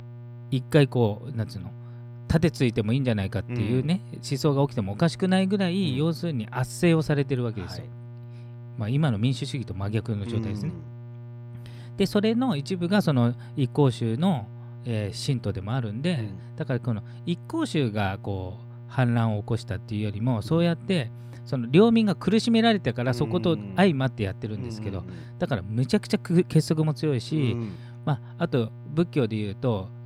、うん、一回こう何て言うの立てついてもいいんじゃないかっていうね、うん、思想が起きてもおかしくないぐらい、うん、要するに圧生をされてるわけですよ、はいまあ、今のの民主主義と真逆の状態ですね、うん、でそれの一部がその一向宗の信徒、えー、でもあるんで、うん、だからこの一向宗が反乱を起こしたっていうよりも、うん、そうやってその領民が苦しめられてからそこと相まってやってるんですけど、うん、だからむちゃくちゃく結束も強いし、うんまあ、あと仏教でいうと